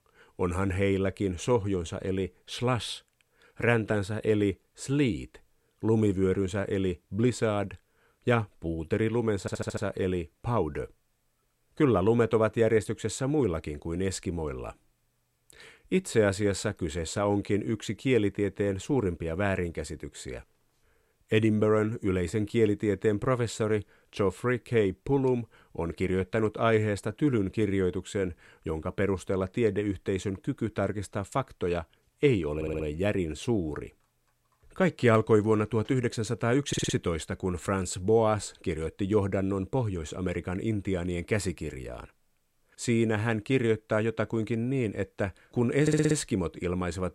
Onhan heilläkin sohjonsa eli slash, räntänsä eli sleet, lumivyörynsä eli blizzard ja puuterilumensa eli powder. Kyllä lumet ovat järjestyksessä muillakin kuin eskimoilla. Itse asiassa kyseessä onkin yksi kielitieteen suurimpia väärinkäsityksiä. Edinburghin yleisen kielitieteen professori Geoffrey K. Pullum on kirjoittanut aiheesta tylyn kirjoituksen, jonka perusteella tiedeyhteisön kyky tarkistaa faktoja ei ole järin suuri. Kaikki alkoi vuonna 1911, kun Franz Boas kirjoitti johdannon Pohjois-Amerikan intiaanien käsikirjaan. Siinä hän kirjoittaa jotakuinkin niin, että kun eskimot ilmaisevat